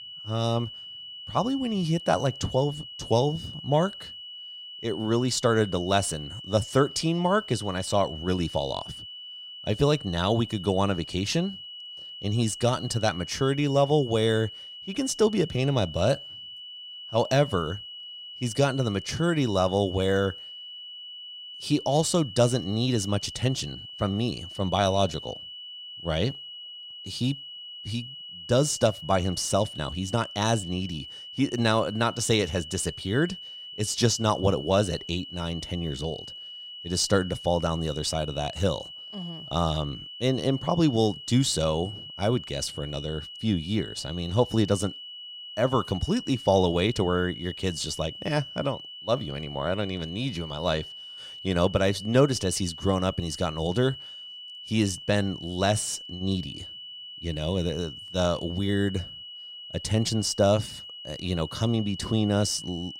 um, probably when he hit that like 12-12 mark it really started to lessen the 13 mark is when i saw it really fall off i feel like now we could go on a vacation and he's gotten to that maturity level where he can still be a pain in my butt however he's gotten to the maturity level where he also doesn't need as much attention from me from biological right he he does stuff by himself now he's not as needy he now not to say it has disappeared it's just not what it was at eight nine ten years old it has started to fall down the other side of that hill mm-hmm. um and and probably will do so i would guess for another few years i mean hopefully it doesn't ever completely fall away to where your kids just like yeah, I don't love you anymore. I don't even need you in my life. You know, but I've noticed as he's grown up and he's gotten older, he has been less needy. You know, the, the weird attention stuff, you know, coming between us,